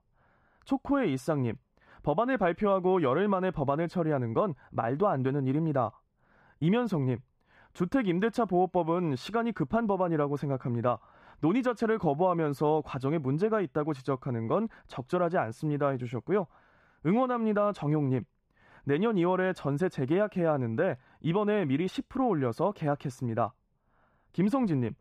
초코의 일상님, 법안을 발표하고 열흘 만에 법안을 처리하는 건 말도 안 되는 일입니다. 이면성님, 주택임대차보호법은 시간이 급한 법안이라고 생각합니다. 논의 자체를 거부하면서 과정에 문제가 있다고 지적하는 건 적절하지 않습니다. 해주셨고요. 응원합니다, 정용님. 내년 2월에 전세 재계약해야 하는데, 이번에 미리 10% 올려서 계약했습니다. 김성진님.